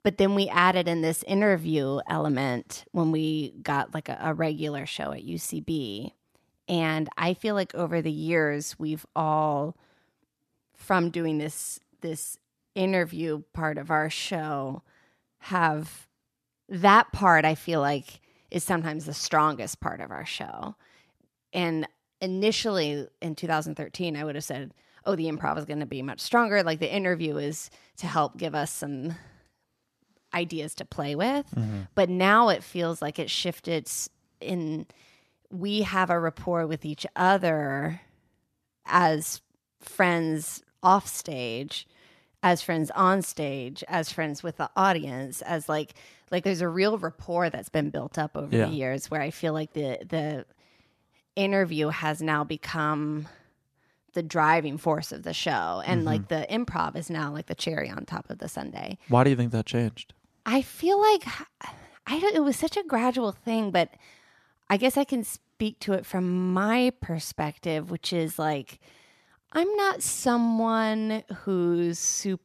but then we added in this interview element when we got like a, a regular show at UCB and i feel like over the years we've all from doing this this interview part of our show have that part i feel like is sometimes the strongest part of our show and initially in 2013 i would have said Oh the improv is going to be much stronger like the interview is to help give us some ideas to play with mm-hmm. but now it feels like it shifted in we have a rapport with each other as friends off stage as friends on stage as friends with the audience as like like there's a real rapport that's been built up over yeah. the years where i feel like the the interview has now become the driving force of the show and mm-hmm. like the improv is now like the cherry on top of the sunday why do you think that changed i feel like i don't it was such a gradual thing but i guess i can speak to it from my perspective which is like i'm not someone who's